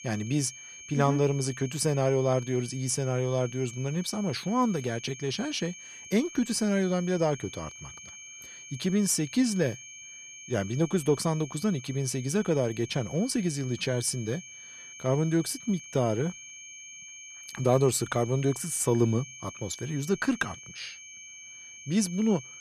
Yani biz planlarımızı kötü senaryolar diyoruz, iyi senaryolar diyoruz bunların hepsi ama şu anda gerçekleşen şey en kötü senaryodan bile daha kötü artmakta. 2008 ile yani 1999'dan 2008'e kadar geçen 18 yıl içerisinde Karbondioksit miktarı daha doğrusu karbondioksit salımı atmosferi yüzde 40 artmış. Biz bunu